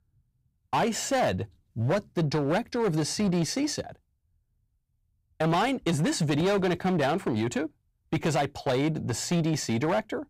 I said what the director of the CDC said. Am I is this video going to come down from YouTube because I played the CDC director?